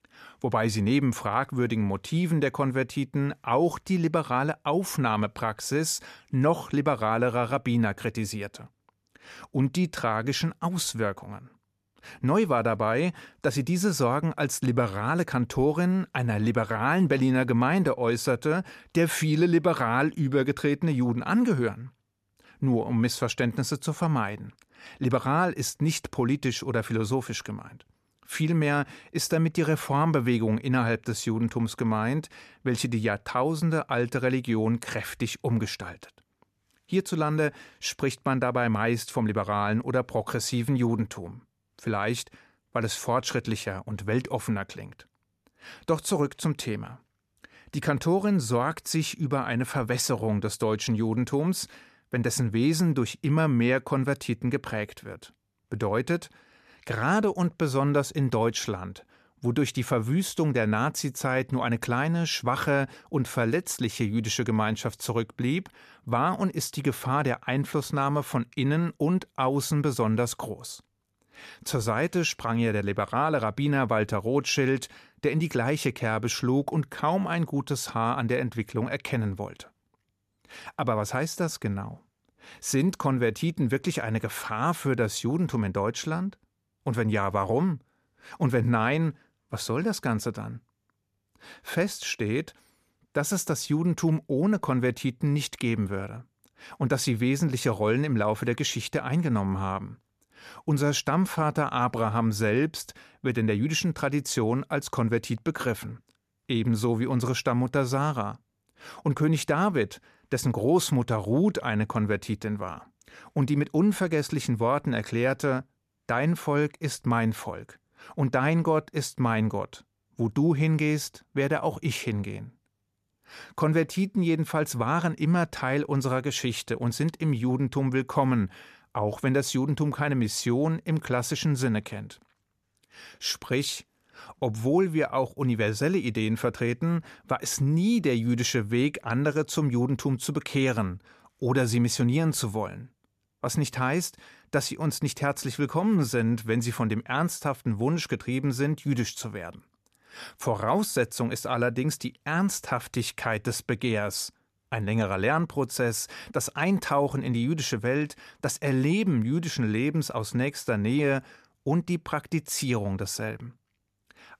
wobei sie neben fragwürdigen Motiven der Konvertiten auch die liberale Aufnahmepraxis noch liberalerer Rabbiner kritisierte. Und die tragischen Auswirkungen. Neu war dabei, dass sie diese Sorgen als liberale Kantorin einer liberalen Berliner Gemeinde äußerte, der viele liberal übergetretene Juden angehören. Nur um Missverständnisse zu vermeiden. Liberal ist nicht politisch oder philosophisch gemeint vielmehr ist damit die reformbewegung innerhalb des judentums gemeint welche die jahrtausende alte religion kräftig umgestaltet hierzulande spricht man dabei meist vom liberalen oder progressiven judentum vielleicht weil es fortschrittlicher und weltoffener klingt doch zurück zum thema die kantorin sorgt sich über eine verwässerung des deutschen judentums wenn dessen wesen durch immer mehr konvertiten geprägt wird bedeutet gerade und besonders in Deutschland, wodurch die Verwüstung der Nazizeit nur eine kleine, schwache und verletzliche jüdische Gemeinschaft zurückblieb, war und ist die Gefahr der Einflussnahme von innen und außen besonders groß. Zur Seite sprang ja der liberale Rabbiner Walter Rothschild, der in die gleiche Kerbe schlug und kaum ein gutes Haar an der Entwicklung erkennen wollte. Aber was heißt das genau? Sind Konvertiten wirklich eine Gefahr für das Judentum in Deutschland? Und wenn ja, warum? Und wenn nein, was soll das Ganze dann? Fest steht, dass es das Judentum ohne Konvertiten nicht geben würde und dass sie wesentliche Rollen im Laufe der Geschichte eingenommen haben. Unser Stammvater Abraham selbst wird in der jüdischen Tradition als Konvertit begriffen, ebenso wie unsere Stammmutter Sarah und König David, dessen Großmutter Ruth eine Konvertitin war und die mit unvergesslichen Worten erklärte, Dein Volk ist mein Volk und dein Gott ist mein Gott, wo du hingehst, werde auch ich hingehen. Konvertiten jedenfalls waren immer Teil unserer Geschichte und sind im Judentum willkommen, auch wenn das Judentum keine Mission im klassischen Sinne kennt. Sprich, obwohl wir auch universelle Ideen vertreten, war es nie der jüdische Weg, andere zum Judentum zu bekehren oder sie missionieren zu wollen. Was nicht heißt, dass sie uns nicht herzlich willkommen sind, wenn sie von dem ernsthaften Wunsch getrieben sind, jüdisch zu werden. Voraussetzung ist allerdings die Ernsthaftigkeit des Begehrs, ein längerer Lernprozess, das Eintauchen in die jüdische Welt, das Erleben jüdischen Lebens aus nächster Nähe und die Praktizierung desselben.